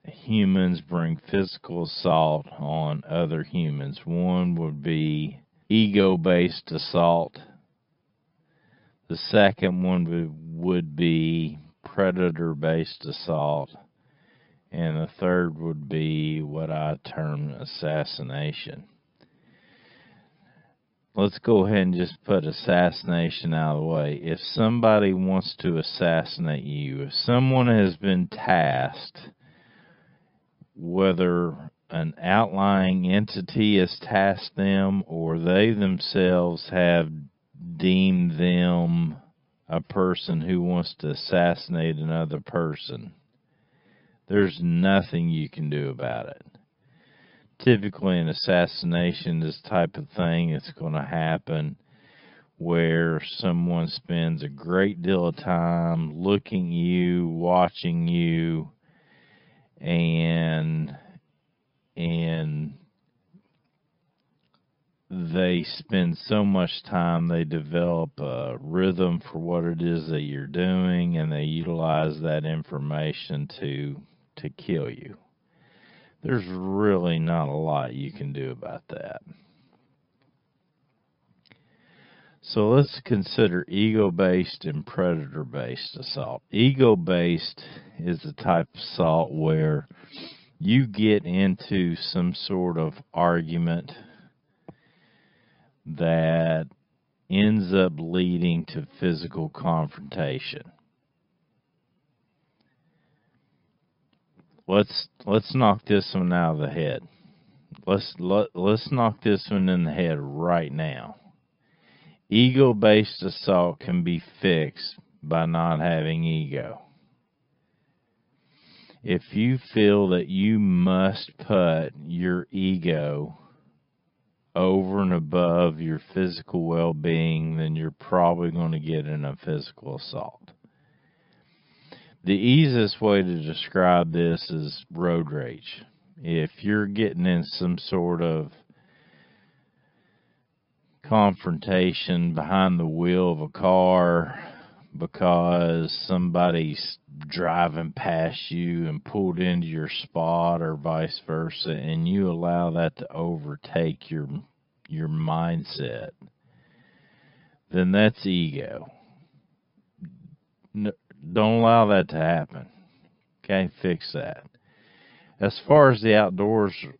humans bring physical assault on other humans one would be ego based assault, the second one would be predator based assault, and the third would be what I term assassination. Let's go ahead and just put assassination out of the way. If somebody wants to assassinate you, if someone has been tasked whether an outlying entity has tasked them or they themselves have deemed them a person who wants to assassinate another person, there's nothing you can do about it. Typically an assassination this type of thing it's going to happen where someone spends a great deal of time looking you, watching you and and they spend so much time they develop a rhythm for what it is that you're doing and they utilize that information to to kill you. There's really not a lot you can do about that. So let's consider ego-based and predator-based assault. Ego-based is the type of assault where you get into some sort of argument that ends up leading to physical confrontation let's let's knock this one out of the head. Let's, let, let's knock this one in the head right now. Ego based assault can be fixed by not having ego. If you feel that you must put your ego over and above your physical well being, then you're probably going to get in a physical assault. The easiest way to describe this is road rage. If you're getting in some sort of confrontation behind the wheel of a car because somebody's driving past you and pulled into your spot or vice versa, and you allow that to overtake your, your mindset, then that's ego. No, don't allow that to happen. Okay, fix that. As far as the outdoors